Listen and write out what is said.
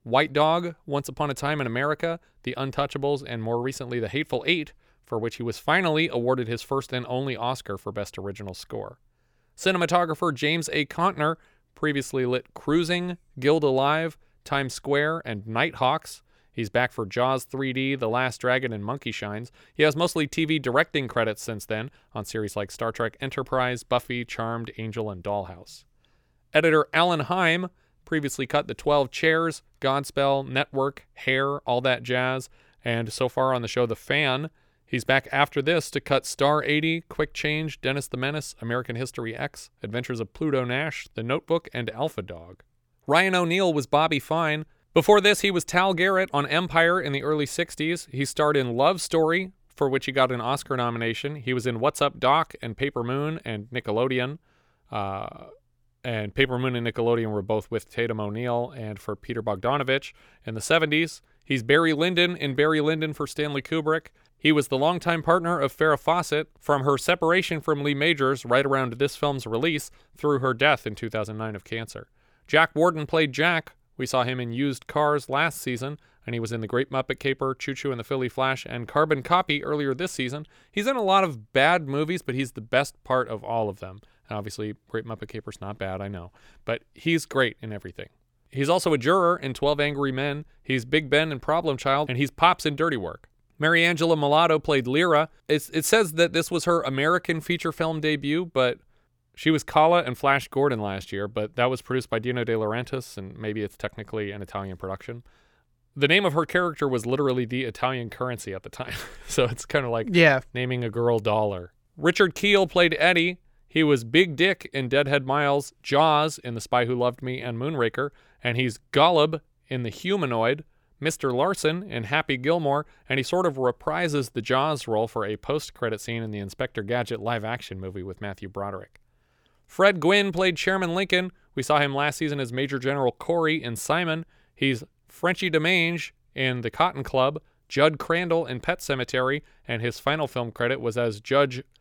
White Dog, Once Upon a Time in America, The Untouchables, and more recently The Hateful Eight, for which he was finally awarded his first and only Oscar for Best Original Score. Cinematographer James A. Contner previously lit Cruising, Guild Alive, Times Square, and Nighthawks. He's back for Jaws 3D, The Last Dragon, and Monkey Shines. He has mostly TV directing credits since then on series like Star Trek Enterprise, Buffy, Charmed Angel, and Dollhouse. Editor Alan Heim previously cut The Twelve Chairs, Godspell, Network, Hair, All That Jazz, and so far on the show The Fan. He's back after this to cut Star 80, Quick Change, Dennis the Menace, American History X, Adventures of Pluto Nash, The Notebook, and Alpha Dog. Ryan O'Neill was Bobby Fine. Before this, he was Tal Garrett on Empire in the early 60s. He starred in Love Story, for which he got an Oscar nomination. He was in What's Up Doc and Paper Moon and Nickelodeon, uh... And Paper Moon and Nickelodeon were both with Tatum O'Neill and for Peter Bogdanovich in the 70s. He's Barry Lyndon and Barry Lyndon for Stanley Kubrick. He was the longtime partner of Farrah Fawcett from her separation from Lee Majors right around this film's release through her death in 2009 of cancer. Jack Warden played Jack. We saw him in Used Cars last season, and he was in The Great Muppet Caper, Choo Choo and the Philly Flash, and Carbon Copy earlier this season. He's in a lot of bad movies, but he's the best part of all of them. Obviously, Great Muppet Capers, not bad, I know. But he's great in everything. He's also a juror in 12 Angry Men. He's Big Ben and Problem Child, and he's Pops in Dirty Work. Mary Angela Mulatto played Lyra. It's, it says that this was her American feature film debut, but she was Kala and Flash Gordon last year, but that was produced by Dino De Laurentiis, and maybe it's technically an Italian production. The name of her character was literally the Italian currency at the time. so it's kind of like yeah. naming a girl dollar. Richard Keel played Eddie. He was Big Dick in Deadhead Miles, Jaws in The Spy Who Loved Me, and Moonraker, and he's Golub in The Humanoid, Mr. Larson in Happy Gilmore, and he sort of reprises the Jaws role for a post credit scene in the Inspector Gadget live action movie with Matthew Broderick. Fred Gwynn played Chairman Lincoln. We saw him last season as Major General Corey in Simon. He's Frenchie Demange in The Cotton Club, Judd Crandall in Pet Cemetery, and his final film credit was as Judge